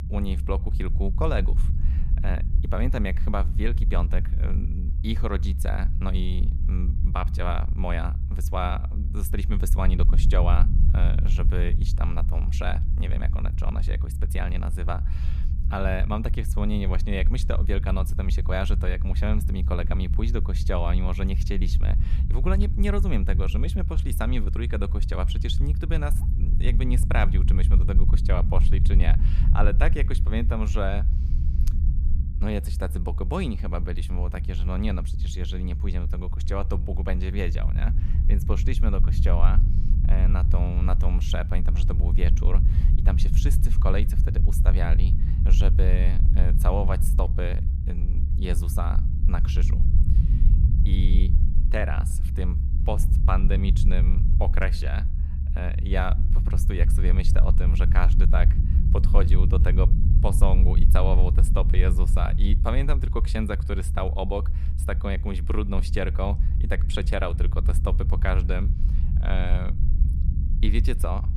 u niej w bloku kilku kolegów. I pamiętam, jak chyba w Wielki Piątek ich rodzice no i babcia moja wysła, zostaliśmy wysłani do kościoła, żeby iść tam na tą mrze. Nie wiem, jak ona, czy ona się jakoś specjalnie nazywa. Ale mam takie wspomnienie, właśnie, jak myślę o Wielkanocy, to mi się kojarzy, to jak musiałem z tymi kolegami pójść do kościoła, mimo że nie chcieliśmy. I w ogóle nie, nie rozumiem tego, że myśmy poszli sami w trójkę do kościoła. Przecież nikt by nas jakby nie sprawdził, czy myśmy do tego kościoła poszli, czy nie. Ale tak jakoś pamiętam, że. No i jacyś tacy bogobojni chyba byliśmy. Było takie, że no nie no, przecież jeżeli nie pójdziemy do tego kościoła, to Bóg będzie wiedział, nie? Więc poszliśmy do kościoła na tą, na tą mszę. Pamiętam, że to był wieczór. I tam się wszyscy w kolejce wtedy ustawiali, żeby całować stopy Jezusa na krzyżu. I teraz w tym postpandemicznym okresie ja po prostu jak sobie myślę o tym, że każdy tak podchodził do tego posągu i całował te stopy Jezusa. I pamiętam tylko księdza, który stał obok z taką jakąś brudną ścierką i tak przecierał tylko te stopy po każdym. I wiecie co?